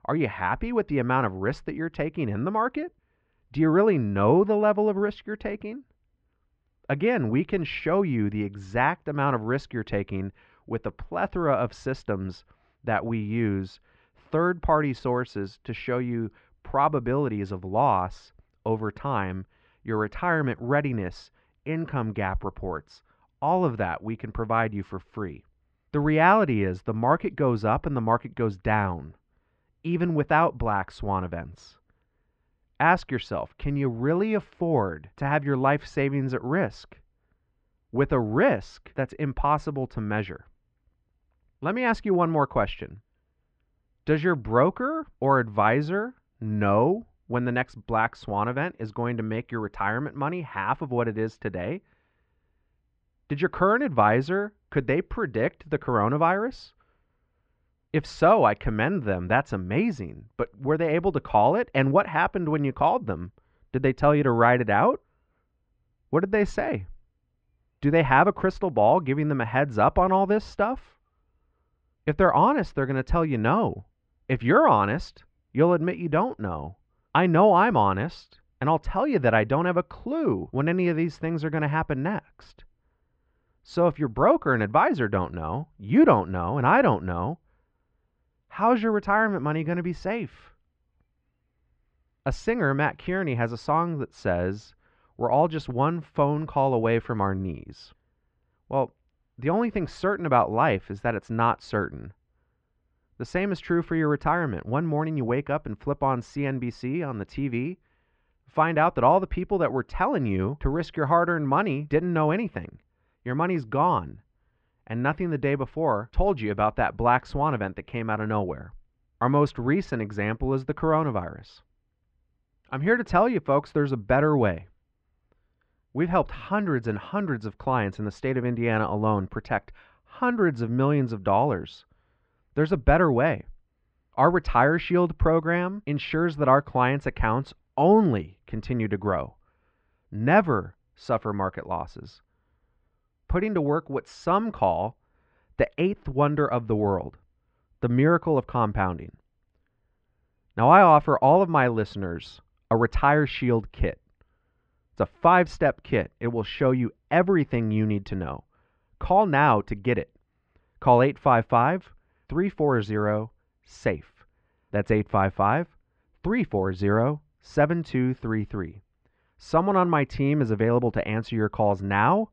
Are you happy with the amount of risk that you're taking in the market? Do you really know the level of risk you're taking? Again, we can show you the exact amount of risk you're taking with the plethora of systems that we use, third party sources to show you probabilities of loss over time, your retirement readiness, income gap reports. All of that we can provide you for free. The reality is, the market goes up and the market goes down, even without black swan events. Ask yourself can you really afford to have your life savings at risk with a risk that's impossible to measure? Let me ask you one more question Does your broker or advisor know when the next black swan event is going to make your retirement money half of what it is today? Did your current advisor could they predict the coronavirus? If so, I commend them. That's amazing. But were they able to call it? And what happened when you called them? Did they tell you to write it out? What did they say? Do they have a crystal ball giving them a heads up on all this stuff? If they're honest, they're going to tell you no. If you're honest, you'll admit you don't know. I know I'm honest, and I'll tell you that I don't have a clue when any of these things are going to happen next. So, if your broker and advisor don't know, you don't know, and I don't know, how's your retirement money going to be safe? A singer, Matt Kearney, has a song that says, We're all just one phone call away from our knees. Well, the only thing certain about life is that it's not certain. The same is true for your retirement. One morning you wake up and flip on CNBC on the TV, find out that all the people that were telling you to risk your hard earned money didn't know anything. Your money's gone, and nothing the day before told you about that black swan event that came out of nowhere. Our most recent example is the coronavirus. I'm here to tell you, folks, there's a better way. We've helped hundreds and hundreds of clients in the state of Indiana alone protect hundreds of millions of dollars. There's a better way. Our Retire Shield program ensures that our clients' accounts only continue to grow, never suffer market losses. Putting to work what some call the eighth wonder of the world, the miracle of compounding. Now, I offer all of my listeners a Retire Shield kit. It's a five step kit, it will show you everything you need to know. Call now to get it. Call 855 340 SAFE. That's 855 340 7233. Someone on my team is available to answer your calls now.